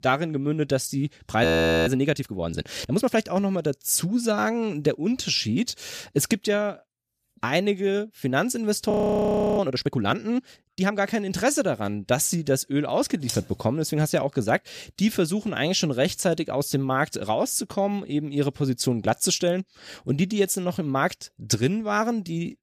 darin gemündet, dass die Preise negativ geworden sind. Da muss man vielleicht auch nochmal dazu sagen, der Unterschied, es gibt ja einige Finanzinvestoren oder Spekulanten, die haben gar kein Interesse daran, dass sie das Öl ausgeliefert bekommen. Deswegen hast du ja auch gesagt, die versuchen eigentlich schon rechtzeitig aus dem Markt rauszukommen, eben ihre Position glattzustellen. Und die, die jetzt noch im Markt drin waren, die